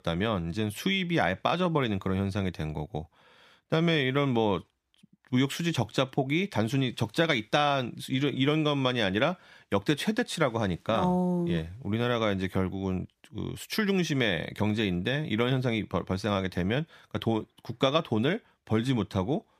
이제 수입이 아예 빠져버리는 그런 현상이 된 거고. 그다음에 이런 뭐 무역수지 적자 폭이 단순히 적자가 있다 이런 이런 것만이 아니라 역대 최대치라고 하니까. 오. 예, 우리나라가 이제 결국은 그 수출 중심의 경제인데 이런 현상이 발생하게 되면 그러니까 도, 국가가 돈을 벌지 못하고